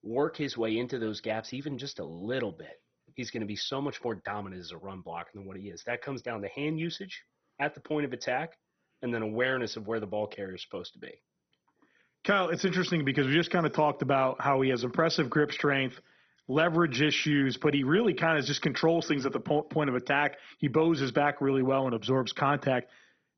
work his way into those gaps, even just a little bit, he's going to be so much more dominant as a run block than what he is. That comes down to hand usage at the point of attack and then awareness of where the ball carrier is supposed to be. Kyle, it's interesting because we just kind of talked about how he has impressive grip strength. Leverage issues, but he really kind of just controls things at the po- point of attack. He bows his back really well and absorbs contact.